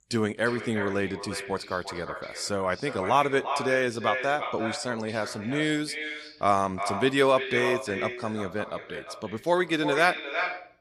Doing everything related to sports car together fest. So I think a lot of it today is about that. But we certainly have some news, um, some video updates, and upcoming event updates. But before we get into that,